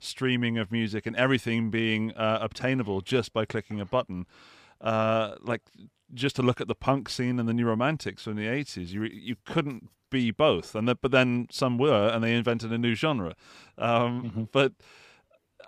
streaming of music and everything being uh, obtainable just by clicking a button, uh, like just to look at the punk scene and the new romantics from the eighties, you you couldn't be both. And the, but then some were, and they invented a new genre. Um, mm-hmm. But